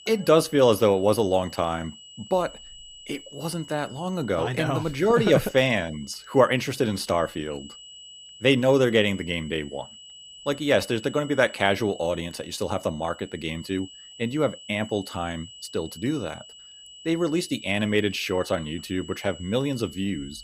it does feel as though it was a long time but it wasn't that long ago I know. and the majority of fans who are interested in starfield they know they're getting the game day one like yes there's going to be that casual audience that you still have to market the game to and you have ample time still to do that they released the animated shorts on YouTube, which have millions of views,